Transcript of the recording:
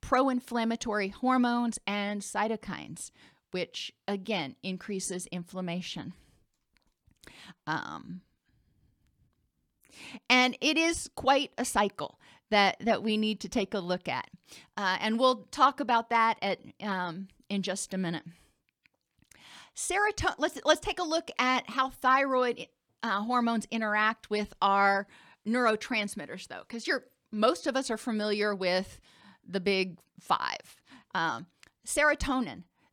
pro inflammatory hormones and cytokines, which again increases inflammation. Um, and it is quite a cycle that, that we need to take a look at. Uh, and we'll talk about that at, um, in just a minute. Serotonin, let's, let's take a look at how thyroid uh, hormones interact with our neurotransmitters though, because you're, most of us are familiar with the big five. Um, serotonin,